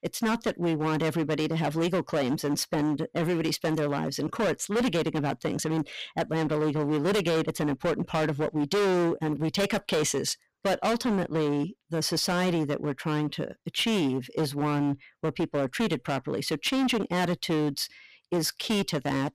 it's not that we want everybody to have legal claims and spend everybody spend their lives in courts litigating about things. I mean, at Lambda Legal, we litigate, it's an important part of what we do, and we take up cases. But ultimately, the society that we're trying to achieve is one where people are treated properly. So, changing attitudes is key to that.